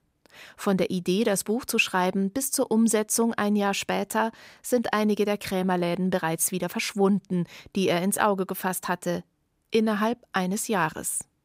Von der Idee, das Buch zu schreiben, bis zur Umsetzung ein Jahr später, sind einige der Krämerläden bereits wieder verschwunden, die er ins Auge gefasst hatte. Innerhalb eines Jahres.